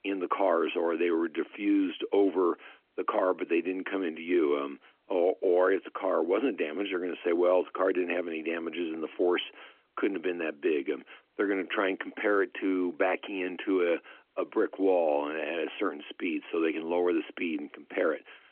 in the cars or they were diffused over the car, but they didn't come into you. Um, or, or if the car wasn't damaged, they're going to say, well, the car didn't have any damages and the force couldn't have been that big. Um, they're going to try and compare it to backing into a, a brick wall at a certain speed so they can lower the speed and compare it.